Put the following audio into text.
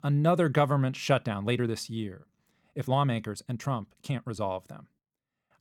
another government shutdown later this year if lawmakers and trump can't resolve them